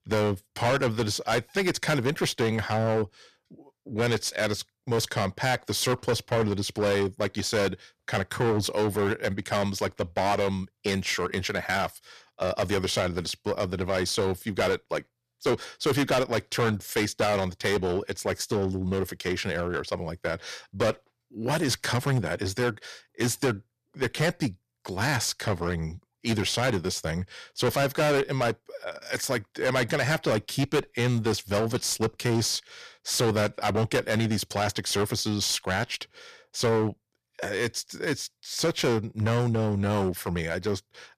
The part of the dis- I think it's kind of interesting how when it's at its most compact, the surplus part of the display, like you said, kind of curls over and becomes like the bottom inch or inch and a half uh, of the other side of the dis- of the device. So if you've got it like so so if you've got it like turned face down on the table it's like still a little notification area or something like that but what is covering that is there is there there can't be glass covering either side of this thing so if i've got it in my it's like am i gonna have to like keep it in this velvet slip case so that i won't get any of these plastic surfaces scratched so it's it's such a no no no for me i just